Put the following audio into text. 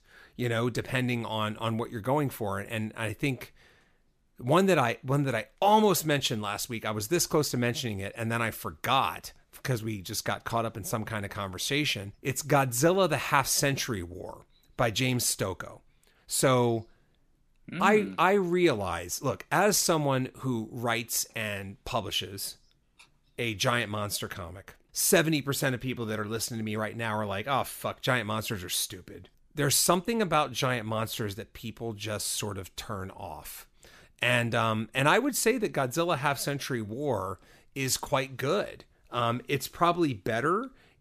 You know, depending on on what you're going for and I think one that I one that I almost mentioned last week, I was this close to mentioning it and then I forgot because we just got caught up in some kind of conversation. It's Godzilla the Half Century War by James Stoko. So Mm-hmm. I, I realize, look, as someone who writes and publishes a giant monster comic, 70% of people that are listening to me right now are like, oh, fuck, giant monsters are stupid. There's something about giant monsters that people just sort of turn off. And um, and I would say that Godzilla Half Century War is quite good. Um, it's probably better